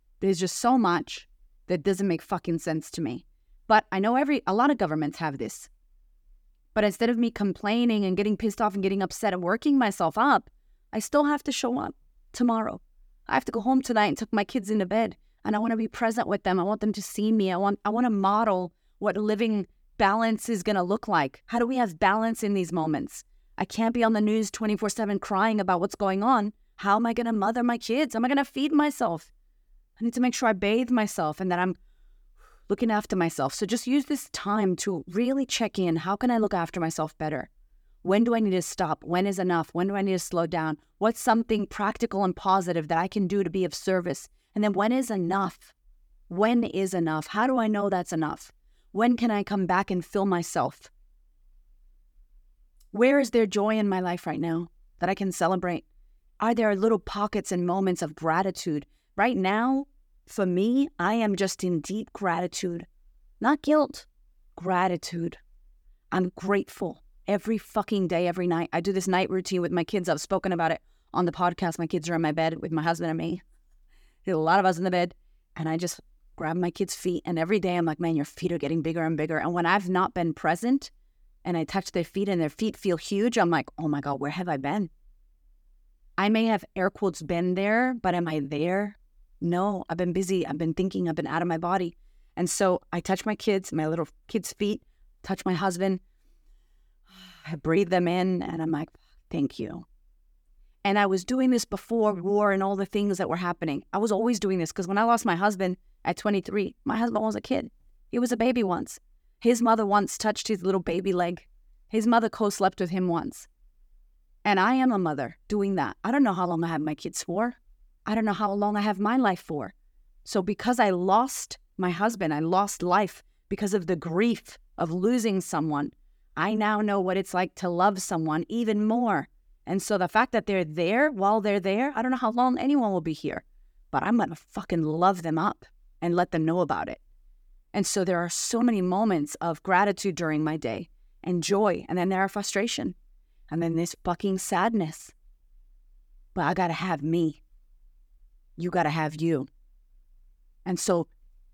there's just so much that doesn't make fucking sense to me but i know every a lot of governments have this but instead of me complaining and getting pissed off and getting upset and working myself up i still have to show up tomorrow i have to go home tonight and tuck my kids into bed and i want to be present with them i want them to see me i want i want to model what living balance is gonna look like how do we have balance in these moments i can't be on the news 24 7 crying about what's going on how am i gonna mother my kids am i gonna feed myself I need to make sure I bathe myself and that I'm looking after myself. So just use this time to really check in. How can I look after myself better? When do I need to stop? When is enough? When do I need to slow down? What's something practical and positive that I can do to be of service? And then when is enough? When is enough? How do I know that's enough? When can I come back and fill myself? Where is there joy in my life right now that I can celebrate? Are there little pockets and moments of gratitude? Right now, for me, I am just in deep gratitude. Not guilt, gratitude. I'm grateful every fucking day, every night. I do this night routine with my kids. I've spoken about it on the podcast. My kids are in my bed with my husband and me. There's a lot of us in the bed. And I just grab my kids' feet and every day I'm like, man, your feet are getting bigger and bigger. And when I've not been present and I touch their feet and their feet feel huge, I'm like, oh my God, where have I been? I may have air quotes been there, but am I there? No, I've been busy. I've been thinking. I've been out of my body. And so I touch my kids, my little kids' feet, touch my husband. I breathe them in and I'm like, thank you. And I was doing this before war and all the things that were happening. I was always doing this because when I lost my husband at 23, my husband was a kid. He was a baby once. His mother once touched his little baby leg. His mother co slept with him once. And I am a mother doing that. I don't know how long I have my kids for. I don't know how long I have my life for. So, because I lost my husband, I lost life because of the grief of losing someone. I now know what it's like to love someone even more. And so, the fact that they're there while they're there, I don't know how long anyone will be here, but I'm going to fucking love them up and let them know about it. And so, there are so many moments of gratitude during my day and joy. And then there are frustration and then this fucking sadness. But I got to have me. You got to have you. And so